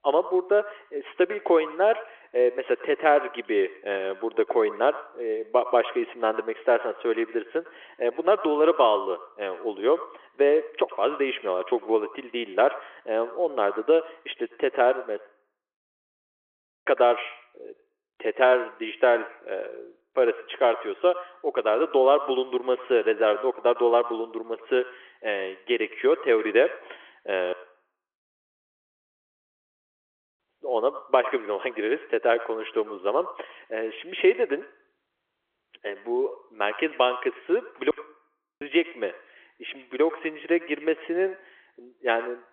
ama burada e, stabil coinler e, mesela Tether gibi e, burada coinler e, ba- başka isimlendirmek istersen söyleyebilirsin e, bunlar dolara bağlı e, oluyor ve çok fazla değişmiyorlar çok volatil değiller e, onlarda da işte Tether mesela kadar e, Tether dijital e, parası çıkartıyorsa, o kadar da dolar bulundurması rezervde o kadar dolar bulundurması e, gerekiyor teoride e, ona başka bir zaman gireriz. Tether konuştuğumuz zaman. E, şimdi şey dedin, e, bu merkez bankası blok girecek mi? E, şimdi blok zincire girmesinin yani